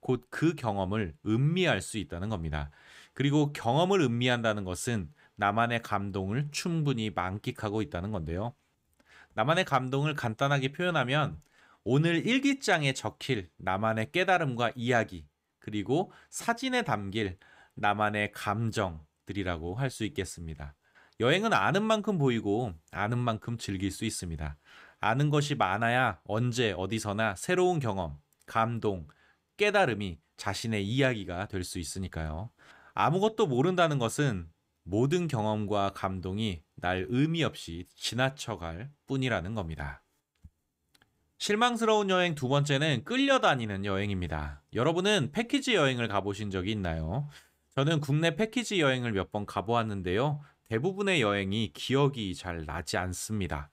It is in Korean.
곧그 경험을 음미할 수 있다는 겁니다. 그리고 경험을 음미한다는 것은 나만의 감동을 충분히 만끽하고 있다는 건데요. 나만의 감동을 간단하게 표현하면 오늘 일기장에 적힐 나만의 깨달음과 이야기, 그리고 사진에 담길 나만의 감정들이라고 할수 있겠습니다. 여행은 아는 만큼 보이고 아는 만큼 즐길 수 있습니다. 아는 것이 많아야 언제 어디서나 새로운 경험, 감동, 깨달음이 자신의 이야기가 될수 있으니까요. 아무것도 모른다는 것은 모든 경험과 감동이 날 의미 없이 지나쳐갈 뿐이라는 겁니다. 실망스러운 여행 두 번째는 끌려다니는 여행입니다. 여러분은 패키지 여행을 가보신 적이 있나요? 저는 국내 패키지 여행을 몇번 가보았는데요. 대부분의 여행이 기억이 잘 나지 않습니다.